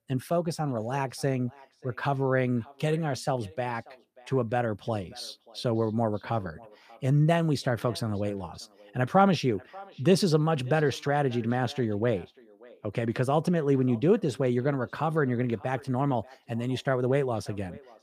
and focus on relaxing, recovering, getting ourselves back to a better place. So we're more recovered. And then we start focusing on the weight loss. And I promise you, this is a much better strategy to master your weight. Okay, because ultimately, when you do it this way, you're going to recover and you're going to get back to normal, and then you start with the weight loss again.